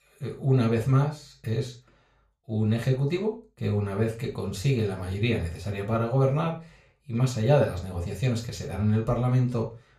una vez más es un Ejecutivo que una vez que consigue la mayoría necesaria para gobernar y más allá de las negociaciones que se dan en el Parlamento,